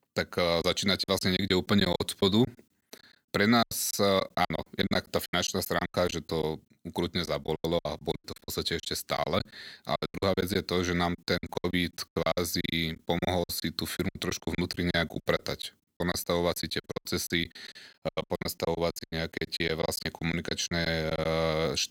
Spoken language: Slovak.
tak začínate vlastne niekde úplne od spodu. Pre nás, áno, jednak tá finančná stránka, že to ukrutne zabolelo a boli to v podstate ešte stále. Ale druhá vec je to, že nám ten COVID kvázi pomohol si tú firmu trošku vnútri nejak upratať. Ponastavovať si tie procesy, ponastavovať si nejaké tie vlastne komunikačné